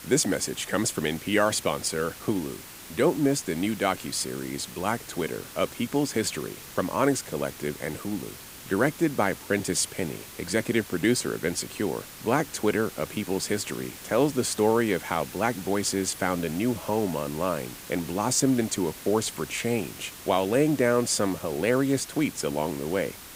This message comes from NPR sponsor Hulu. Don't miss the new docu-series Black Twitter: A People's History from Onyx Collective and Hulu. Directed by Prentice Penny, executive producer of Insecure, Black Twitter A People's History tells the story of how black voices found a new home online and blossomed into a force for change while laying down some hilarious tweets along the way.